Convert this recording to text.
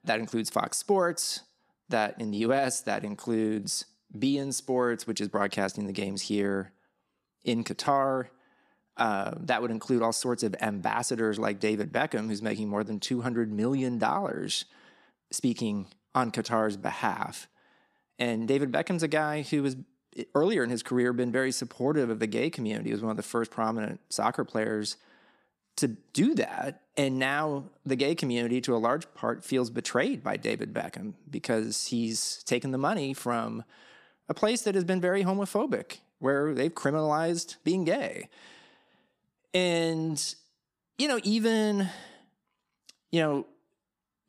that includes Fox Sports, that in the U.S. That includes Bein Sports, which is broadcasting the games here in Qatar. Uh, that would include all sorts of ambassadors like David Beckham, who's making more than two hundred million dollars. Speaking on Qatar's behalf. And David Beckham's a guy who was earlier in his career been very supportive of the gay community. He was one of the first prominent soccer players to do that. And now the gay community, to a large part, feels betrayed by David Beckham because he's taken the money from a place that has been very homophobic, where they've criminalized being gay. And, you know, even, you know,